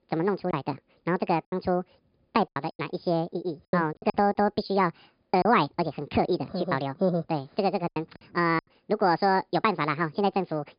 怎么弄出来的，然后这个当初代表的哪一些意义、嗯、哦，这个都都必须要。额外而且很刻意的去保留，嗯嗯，对，这个这可能，呃，如果说有办法啦哈，现在政府